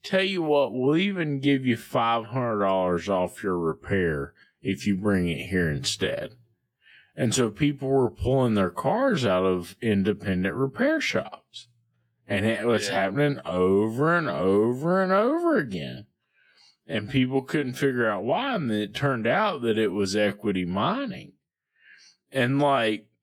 Tell you what, we'll even give you $500 off your repair if you bring it here instead." And so people were pulling their cars out of independent repair shops and it was happening over and over and over again. And people couldn't figure out why and it turned out that it was equity mining. And like